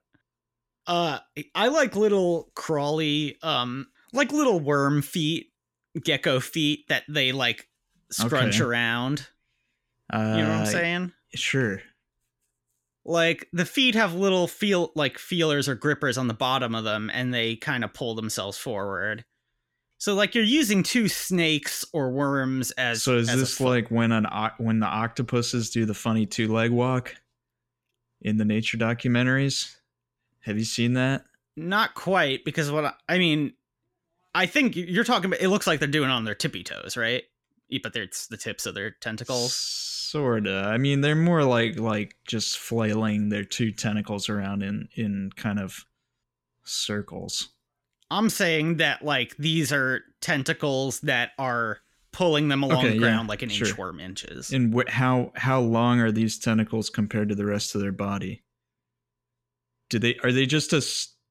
uh I like little crawly um like little worm feet gecko feet that they like scrunch okay. around uh, you know what I'm saying sure like the feet have little feel like feelers or grippers on the bottom of them and they kind of pull themselves forward so like you're using two snakes or worms as so is as this sl- like when an o- when the octopuses do the funny two leg walk in the nature documentaries? Have you seen that? Not quite, because what I, I mean, I think you're talking about it looks like they're doing on their tippy toes, right? But they're, it's the tips of their tentacles. Sort of. I mean, they're more like like just flailing their two tentacles around in in kind of circles. I'm saying that like these are tentacles that are pulling them along okay, the yeah, ground like an sure. inchworm inches. And wh- how how long are these tentacles compared to the rest of their body? Do they are they just a,